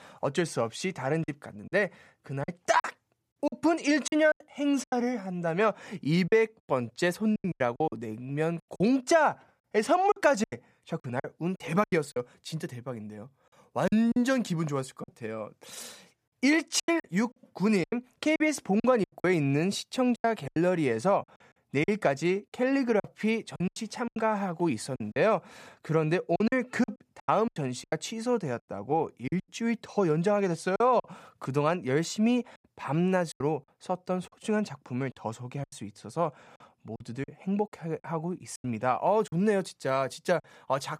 어쩔 수 없이 다른 집 갔는데, 그날 딱! 오픈 1주년 행사를 한다며, 200번째 손님이라고 냉면 공짜의 선물까지! 저 그날 운 대박이었어요. 진짜 대박인데요. 완전 기분 좋았을 것 같아요. 1769님, KBS 본관 입구에 있는 시청자 갤러리에서 내일까지 캘리그라피 전시 참가하고 있었는데요. 그런데 오늘 급 다음 전시가 취소되었다고 일주일 더 연장하게 됐어요. 그동안 열심히 밤낮으로 썼던 소중한 작품을 더 소개할 수 있어서 모두들 행복하고 있습니다. 어, 좋네요, 진짜. 진짜 어,